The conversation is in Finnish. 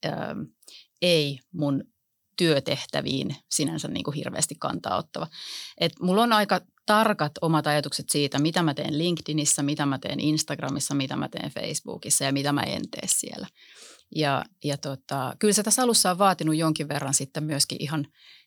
äm, ei mun työtehtäviin sinänsä niin kuin hirveästi kantaa ottava. mulla on aika Tarkat omat ajatukset siitä, mitä mä teen LinkedInissä, mitä mä teen Instagramissa, mitä mä teen Facebookissa ja mitä mä, ja mitä mä en tee siellä. Ja, ja tota, kyllä se tässä alussa on vaatinut jonkin verran sitten myöskin ihan